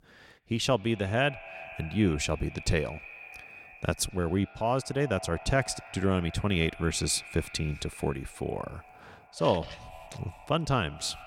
He shall be the head, and you shall be the tail. That's where we pause today. That's our text, Deuteronomy 28 verses 15 to 44. So, fun times,